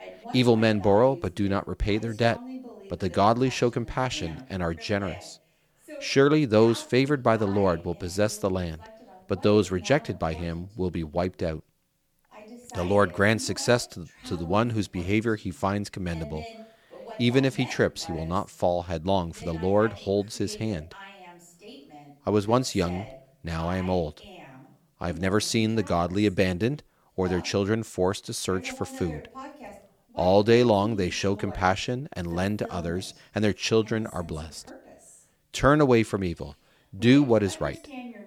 evil men borrow but do not repay their debt but the godly show compassion and are generous surely those favored by the lord will possess the land but those rejected by him will be wiped out the lord grants success to the one whose behavior he finds commendable even if he trips he will not fall headlong for the lord holds his hand i was once young now i am old i have never seen the godly abandoned or their children forced to search for food. All day long they show compassion and lend to others, and their children are blessed. Turn away from evil, do what is right,